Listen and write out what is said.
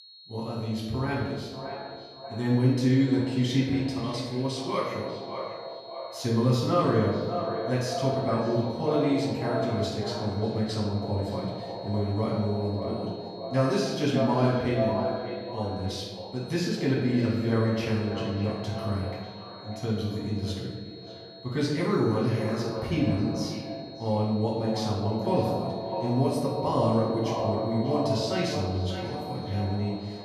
What are these parameters? I then went to the QCP task force workshop. Similar scenario. Let's talk about all the qualities and characteristics of what makes someone qualified. And we're going to write them all on the board. Now this is just my opinion on this. But this is going to be a very challenging nut to crack in terms of the industry because everyone has opinions on what makes someone qualified and what's the bar at which point we want to say someone is qualified. How many,